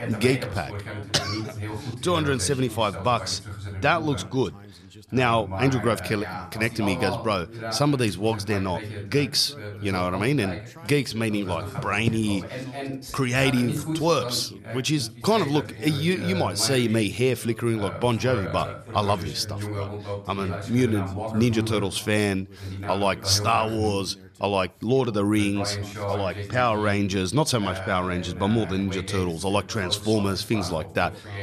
Geek Pack. 275 bucks. That looks good. Now, Angel Grove connected me. He goes, Bro, some of these wogs, they're not geeks. You know what I mean? And geeks meaning like brainy. Creative twerps, which is kind of look, you, you might see me hair flickering like Bon Jovi, but I love this stuff, bro. I'm a mutant Ninja Turtles fan. I like Star Wars. I like Lord of the Rings. I like Power Rangers, not so much Power Rangers, but more than Ninja Turtles. I like Transformers, things like that.